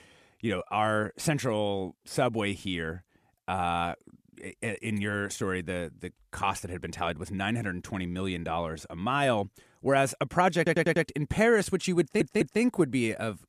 You know, our central subway here, uh, in your story, the the cost that had been tallied was nine hundred twenty million dollars a mile, whereas a project in Paris, which you would think would be of